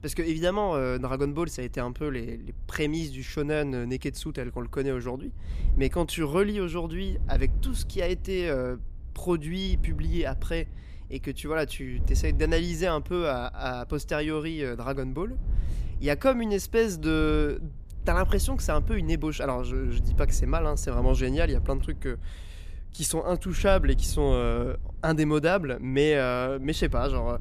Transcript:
Parce que, évidemment, euh, Dragon Ball, ça a été un peu les, les prémices du shonen Neketsu tel qu'on le connaît aujourd'hui. Mais quand tu relis aujourd'hui, avec tout ce qui a été euh, produit, publié après, et que tu vois, tu essaies d'analyser un peu à, à posteriori euh, Dragon Ball, il y a comme une espèce de. T'as l'impression que c'est un peu une ébauche. Alors, je, je dis pas que c'est mal, hein, c'est vraiment génial. Il y a plein de trucs que, qui sont intouchables et qui sont euh, indémodables, mais, euh, mais je sais pas. Genre,